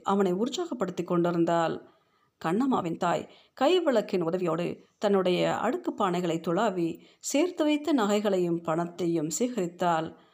அவனை உற்சாகப்படுத்தி கொண்டிருந்தாள் கண்ணம்மாவின் தாய் கை உதவியோடு தன்னுடைய பானைகளை துளாவி சேர்த்து வைத்த நகைகளையும் பணத்தையும் சேகரித்தால்